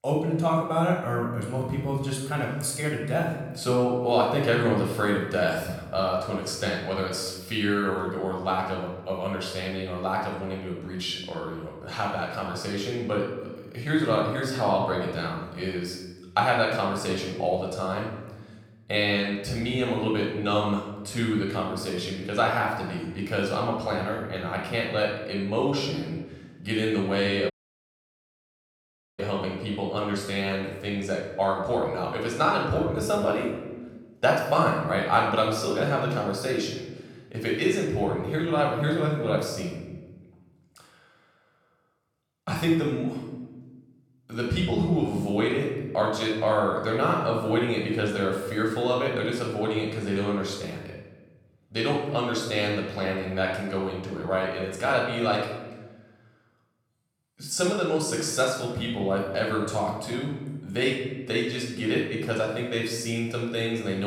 open to talk about it, or is most people just kind of scared of death? So, well, I think everyone's afraid of death uh, to an extent, whether it's fear or or lack of a, of understanding or lack of wanting to a breach or you know have that conversation. But it, here's what I, here's how I'll break it down is. I have that conversation all the time, and to me, I'm a little bit numb to the conversation because I have to be because I'm a planner and I can't let emotion get in the way of helping people understand things that are important. Now, if it's not important to somebody, that's fine, right? I'm, but I'm still going to have the conversation. If it is important, here's what I here's what I think. What I've seen, I think the the people who avoid it. Are, are they're not avoiding it because they're fearful of it. They're just avoiding it because they don't understand it. They don't understand the planning that can go into it, right? And it's got to be like some of the most successful people I've ever talked to, they, they just get it because I think they've seen some things and they